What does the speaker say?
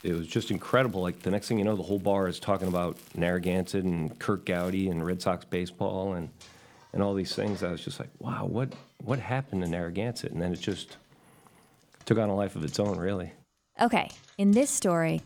it was just incredible. Like the next thing you know, the whole bar is talking about Narragansett and Kirk Gowdy and Red Sox baseball and and all these things. I was just like, wow, what what happened to Narragansett? And then it just took on a life of its own really okay in this story